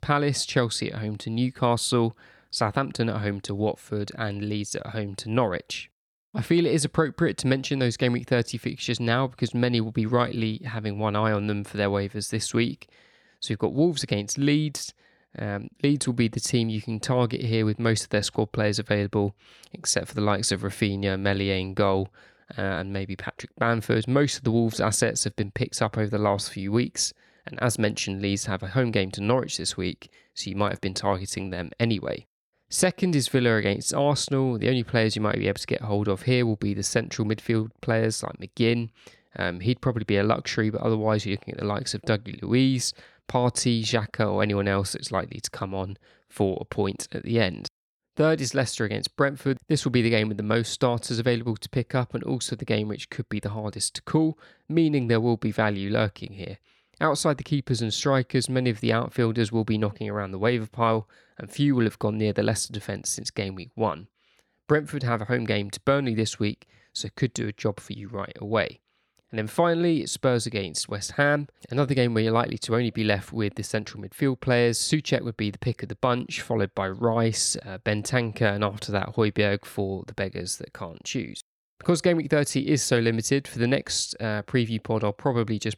Palace, Chelsea at home to Newcastle, Southampton at home to Watford, and Leeds at home to Norwich. I feel it is appropriate to mention those game week 30 fixtures now because many will be rightly having one eye on them for their waivers this week. So you have got Wolves against Leeds. Um, Leeds will be the team you can target here with most of their squad players available, except for the likes of Rafinha, Meliane, Goal and maybe Patrick Banford. Most of the Wolves' assets have been picked up over the last few weeks, and as mentioned, Leeds have a home game to Norwich this week, so you might have been targeting them anyway. Second is Villa against Arsenal. The only players you might be able to get hold of here will be the central midfield players like McGinn. Um, he'd probably be a luxury, but otherwise you're looking at the likes of Dougie Louise, Partey, Xhaka, or anyone else that's likely to come on for a point at the end. Third is Leicester against Brentford. This will be the game with the most starters available to pick up and also the game which could be the hardest to call, meaning there will be value lurking here. Outside the keepers and strikers, many of the outfielders will be knocking around the waiver pile and few will have gone near the Leicester defence since game week one. Brentford have a home game to Burnley this week, so could do a job for you right away and then finally spurs against west ham another game where you're likely to only be left with the central midfield players suchet would be the pick of the bunch followed by rice uh, Bentanka and after that hoyberg for the beggars that can't choose because game week 30 is so limited for the next uh, preview pod i'll probably